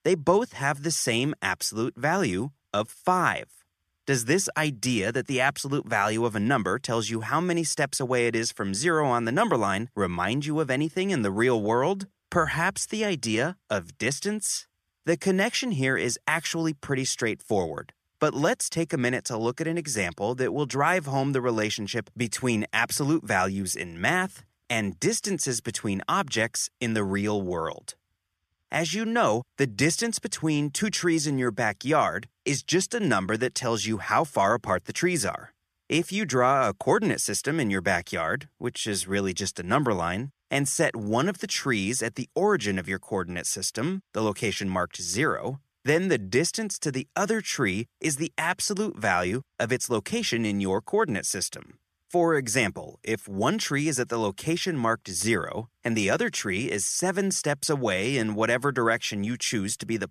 they both have the same absolute value of 5. Does this idea that the absolute value of a number tells you how many steps away it is from 0 on the number line remind you of anything in the real world? Perhaps the idea of distance? The connection here is actually pretty straightforward, but let's take a minute to look at an example that will drive home the relationship between absolute values in math and distances between objects in the real world. As you know, the distance between two trees in your backyard is just a number that tells you how far apart the trees are. If you draw a coordinate system in your backyard, which is really just a number line, and set one of the trees at the origin of your coordinate system, the location marked 0, then the distance to the other tree is the absolute value of its location in your coordinate system. For example, if one tree is at the location marked 0, and the other tree is 7 steps away in whatever direction you choose to be the